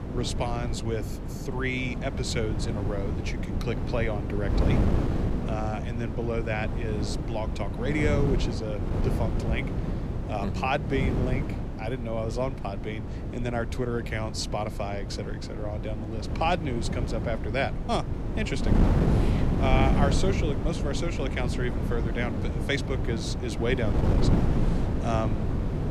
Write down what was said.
responds with three episodes in a row that you can click play on directly, uh, and then below that is Blog Talk Radio, which is a defunct link. Uh, mm-hmm. Podbean link. I didn't know I was on Podbean, and then our Twitter accounts, Spotify, et cetera, et cetera, on down the list. Pod News comes up after that, huh? Interesting. Uh, our social, most of our social accounts are even further down. P- Facebook is is way down the list. Um,